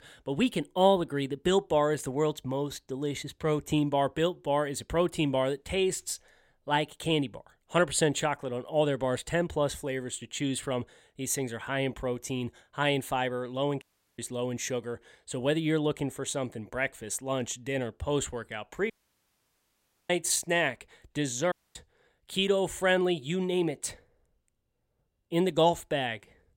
but we can all agree that Built Bar is the world's most delicious protein bar. Built Bar is a protein bar that tastes. Like candy bar, hundred percent chocolate on all their bars, ten plus flavors to choose from. These things are high in protein, high in fiber, low in calories, low in sugar. So whether you're looking for something breakfast, lunch, dinner, post-workout, pre-workout, midnight snack, dessert, keto friendly, you name it, in the golf bag,